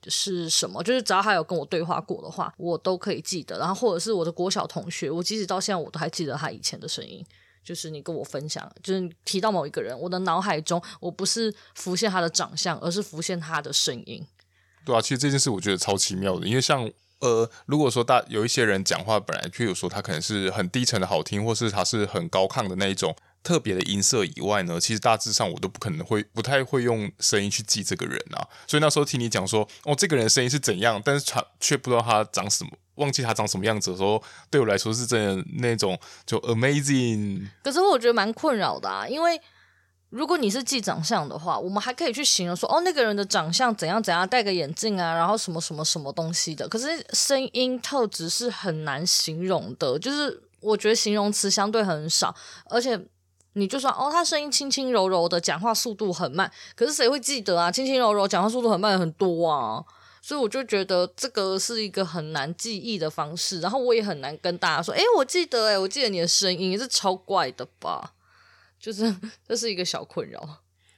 是什么。就是只要他有跟我对话过的话，我都可以记得。然后或者是我的国小同学，我即使到现在我都还记得他以前的声音。就是你跟我分享，就是你提到某一个人，我的脑海中我不是浮现他的长相，而是浮现他的声音。对啊，其实这件事我觉得超奇妙的，因为像呃，如果说大有一些人讲话本来就有说他可能是很低沉的好听，或是他是很高亢的那一种。特别的音色以外呢，其实大致上我都不可能会不太会用声音去记这个人啊，所以那时候听你讲说哦，这个人的声音是怎样，但是长却不知道他长什么，忘记他长什么样子的时候，对我来说是真的那种就 amazing。可是我觉得蛮困扰的啊，因为如果你是记长相的话，我们还可以去形容说哦，那个人的长相怎样怎样，戴个眼镜啊，然后什么什么什么东西的。可是声音特质是很难形容的，就是我觉得形容词相对很少，而且。你就算哦，他声音轻轻柔柔的，讲话速度很慢，可是谁会记得啊？轻轻柔柔，讲话速度很慢很多啊，所以我就觉得这个是一个很难记忆的方式，然后我也很难跟大家说，哎，我记得、欸，诶，我记得你的声音这是超怪的吧？就是这是一个小困扰。